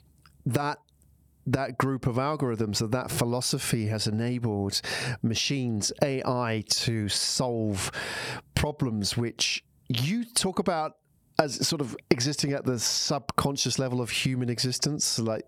that that group of algorithms, or that philosophy, has enabled machines AI to solve problems, which you talk about as sort of existing at the subconscious level of human existence like